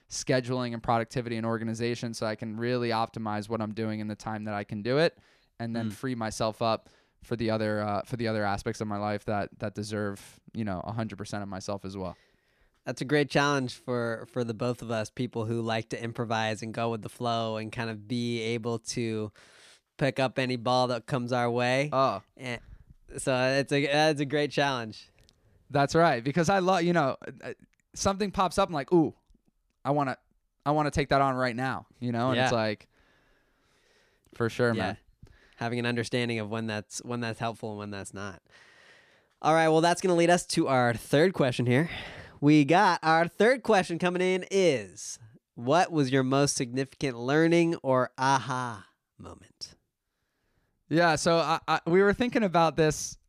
Scheduling and productivity and organization, so I can really optimize what I'm doing in the time that I can do it, and then mm. free myself up for the other uh, for the other aspects of my life that that deserve you know a hundred percent of myself as well. That's a great challenge for for the both of us people who like to improvise and go with the flow and kind of be able to pick up any ball that comes our way. Oh, and, so it's a it's a great challenge. That's right, because I love you know something pops up i like ooh. I want to I want to take that on right now, you know, and yeah. it's like for sure, yeah. man. Having an understanding of when that's when that's helpful and when that's not. All right, well, that's going to lead us to our third question here. We got our third question coming in is what was your most significant learning or aha moment? Yeah, so I, I we were thinking about this